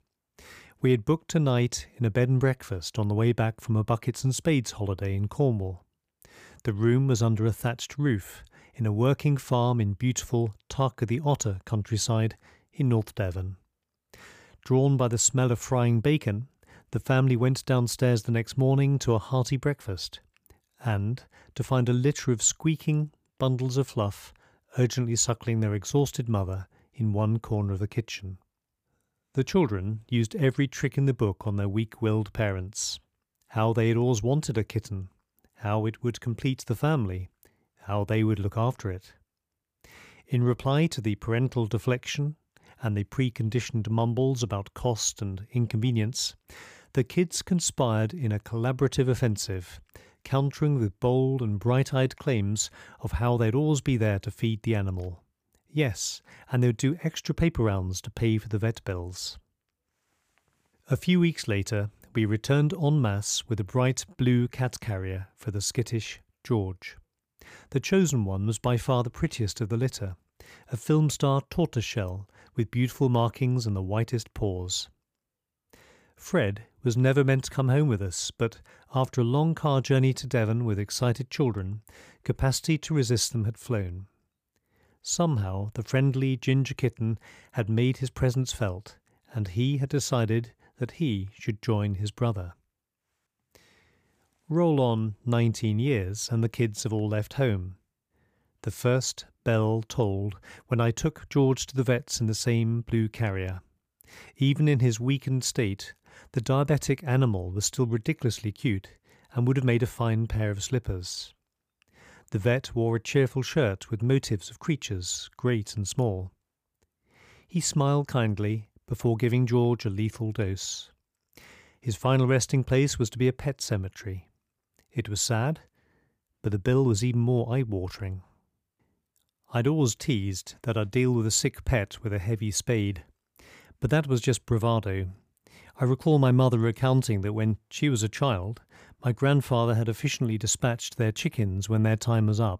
We had booked a night in a bed and breakfast on the way back from a buckets and spades holiday in Cornwall. The room was under a thatched roof in a working farm in beautiful Tarka the Otter countryside in North Devon. Drawn by the smell of frying bacon, the family went downstairs the next morning to a hearty breakfast, and to find a litter of squeaking bundles of fluff urgently suckling their exhausted mother in one corner of the kitchen. The children used every trick in the book on their weak willed parents how they had always wanted a kitten, how it would complete the family, how they would look after it. In reply to the parental deflection, and the preconditioned mumbles about cost and inconvenience the kids conspired in a collaborative offensive countering the bold and bright eyed claims of how they'd always be there to feed the animal yes and they'd do extra paper rounds to pay for the vet bills. a few weeks later we returned en masse with a bright blue cat carrier for the skittish george the chosen one was by far the prettiest of the litter a film star tortoiseshell. With beautiful markings and the whitest paws. Fred was never meant to come home with us, but after a long car journey to Devon with excited children, capacity to resist them had flown. Somehow the friendly ginger kitten had made his presence felt, and he had decided that he should join his brother. Roll on nineteen years, and the kids have all left home. The first bell tolled when I took George to the vet's in the same blue carrier. Even in his weakened state, the diabetic animal was still ridiculously cute and would have made a fine pair of slippers. The vet wore a cheerful shirt with motives of creatures, great and small. He smiled kindly before giving George a lethal dose. His final resting place was to be a pet cemetery. It was sad, but the bill was even more eye-watering. I'd always teased that I'd deal with a sick pet with a heavy spade, but that was just bravado. I recall my mother recounting that when she was a child, my grandfather had efficiently dispatched their chickens when their time was